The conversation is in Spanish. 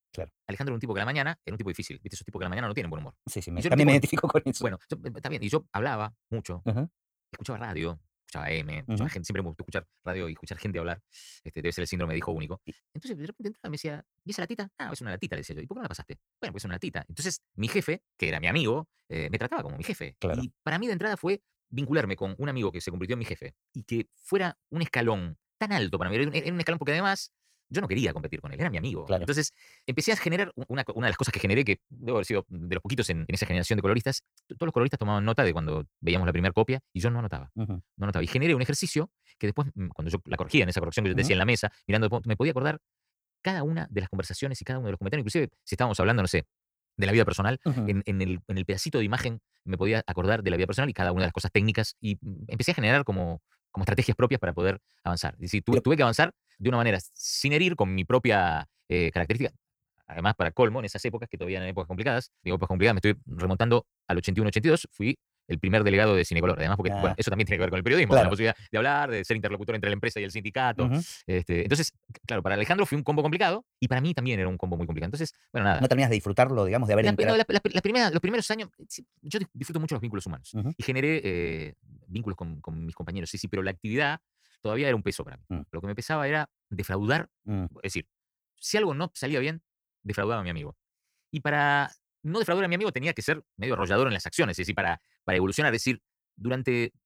Claro. Alejandro era un tipo que a la mañana era un tipo difícil. ¿Viste esos tipos que a la mañana no tienen buen humor? sí, sí me, también me identifico que, con eso bueno, yo, está bien y yo hablaba mucho uh-huh. escuchaba radio escuchaba M uh-huh. escuchaba gente, siempre me gustó escuchar radio y escuchar gente hablar este, debe ser el síndrome de hijo único sí. entonces de repente entraba y me decía ¿y esa latita? ah, es una latita, le decía yo, ¿y por qué no la pasaste? bueno, porque es una latita entonces mi jefe, que era mi amigo eh, me trataba como mi jefe claro y, para mí, de entrada, fue vincularme con un amigo que se convirtió en mi jefe y que fuera un escalón tan alto para mí. Era un escalón porque, además, yo no quería competir con él. Era mi amigo. Claro. Entonces, empecé a generar una, una de las cosas que generé, que debo haber sido de los poquitos en, en esa generación de coloristas. T- todos los coloristas tomaban nota de cuando veíamos la primera copia y yo no anotaba. Uh-huh. No notaba. Y generé un ejercicio que después, cuando yo la corregía en esa corrección que yo te decía uh-huh. en la mesa, mirando, me podía acordar cada una de las conversaciones y cada uno de los comentarios. Inclusive, si estábamos hablando, no sé, de la vida personal, uh-huh. en, en, el, en el pedacito de imagen me podía acordar de la vida personal y cada una de las cosas técnicas. Y empecé a generar como, como estrategias propias para poder. Avanzar, y si sí, tuve, tuve que avanzar de una manera sin herir con mi propia eh, característica, además para colmo en esas épocas que todavía eran épocas complicadas, digo épocas pues, complicadas, me estoy remontando al 81-82, fui el primer delegado de Cinecolor, además porque, nah. bueno, eso también tiene que ver con el periodismo, claro. con la posibilidad de hablar, de ser interlocutor entre la empresa y el sindicato, uh-huh. este, entonces... Claro, para Alejandro fue un combo complicado y para mí también era un combo muy complicado. Entonces, bueno, nada. No terminas de disfrutarlo, digamos, de haber entrado. Interactu- no, los primeros años, yo disfruto mucho los vínculos humanos uh-huh. y generé eh, vínculos con, con mis compañeros. Sí, sí, pero la actividad todavía era un peso para mí. Uh-huh. Lo que me pesaba era defraudar, uh-huh. es decir, si algo no salía bien, defraudaba a mi amigo. Y para no defraudar a mi amigo tenía que ser medio arrollador en las acciones, Y decir, para, para evolucionar, es decir, durante